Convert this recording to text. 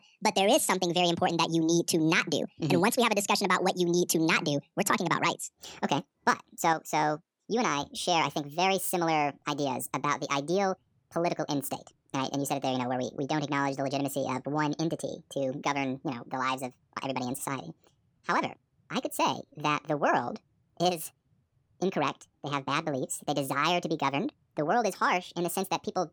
but there is something very important that you need to not do. Mm-hmm. and once we have a discussion about what you need to not do, we're talking about rights. okay. but so, so you and i share, i think, very similar ideas about the ideal political end state. and, I, and you said it there, you know, where we, we don't acknowledge the legitimacy of one entity to govern, you know, the lives of everybody in society. however, I could say that the world is incorrect. They have bad beliefs. They desire to be governed. The world is harsh in the sense that people